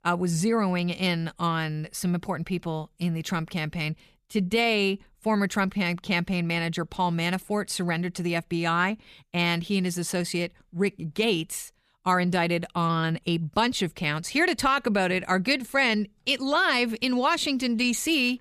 uh, was zeroing in on some important people in the Trump campaign. Today, former Trump campaign manager Paul Manafort surrendered to the FBI, and he and his associate Rick Gates are indicted on a bunch of counts. Here to talk about it, our good friend, it live in Washington, D.C.,